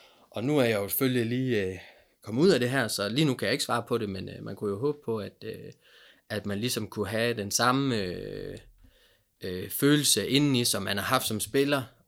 og nu er jeg jo selvfølgelig lige øh, kommet ud af det her, så lige nu kan jeg ikke svare på det, men øh, man kunne jo håbe på at, øh, at man ligesom kunne have den samme øh, øh, følelse indeni, som man har haft som spiller